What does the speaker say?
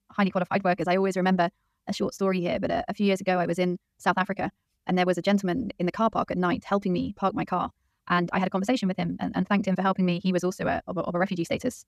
highly qualified workers. I always remember a short story here. But uh, a few years ago, I was in South Africa, and there was a gentleman in the car park at night helping me park my car. And I had a conversation with him and, and thanked him for helping me. He was also a, of, a, of a refugee status